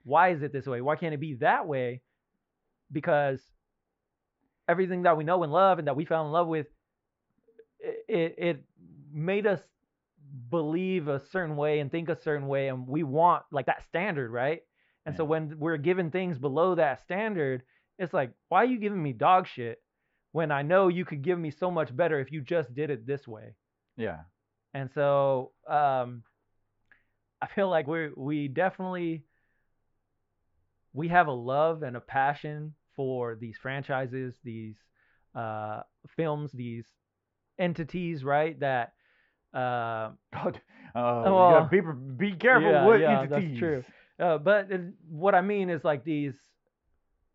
Why is it this way? Why can't it be that way? Because everything that we know and love and that we fell in love with it it made us believe a certain way and think a certain way, and we want like that standard, right? And yeah. so when we're given things below that standard, it's like, why are you giving me dog shit when I know you could give me so much better if you just did it this way? Yeah. And so um I feel like we we definitely we have a love and a passion for these franchises, these uh films, these entities, right? That um oh uh, well, be, be careful yeah, what entities. Yeah, that's true. Uh, but it, what I mean is like these,